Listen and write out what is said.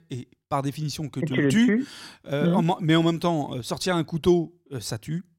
et par définition que et tu le tu tues euh, oui. Mais en même temps, sortir un couteau, euh, ça tue.